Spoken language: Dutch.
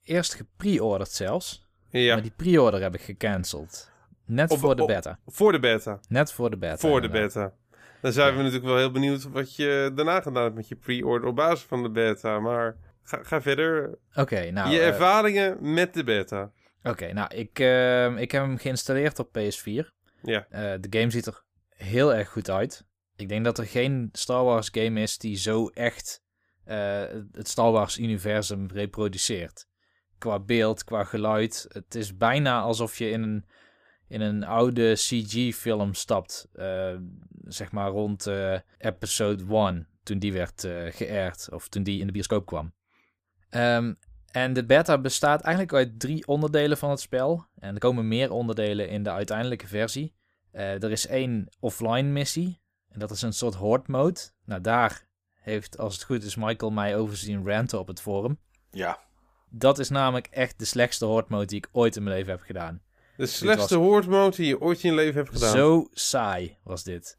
eerst gepreorderd zelfs, ja. maar die pre-order heb ik gecanceld. Net op, voor op, de beta. Voor de beta. Net voor de beta. Voor de beta. Dan zijn we ja. natuurlijk wel heel benieuwd wat je daarna gedaan hebt met je pre-order op basis van de beta, maar ga, ga verder. Oké, okay, nou, je ervaringen uh, met de beta. Oké, okay, nou, ik, uh, ik heb hem geïnstalleerd op PS4. Ja. Uh, de game ziet er heel erg goed uit. Ik denk dat er geen Star Wars game is die zo echt uh, het Star Wars universum reproduceert qua beeld, qua geluid. Het is bijna alsof je in een in een oude CG-film stapt, uh, zeg maar rond uh, episode 1... toen die werd uh, geëerd of toen die in de bioscoop kwam. En um, de beta bestaat eigenlijk uit drie onderdelen van het spel. En er komen meer onderdelen in de uiteindelijke versie. Uh, er is één offline-missie en dat is een soort horde-mode. Nou, daar heeft, als het goed is, Michael mij overzien ranten op het forum. Ja. Dat is namelijk echt de slechtste horde-mode die ik ooit in mijn leven heb gedaan... De, de slechtste was... hortmoot die je ooit in je leven hebt gedaan. Zo saai was dit.